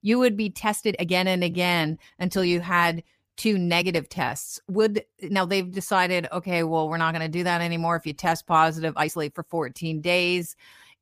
you would be tested again and again until you had two negative tests. Would now they've decided? Okay, well, we're not going to do that anymore. If you test positive, isolate for fourteen days.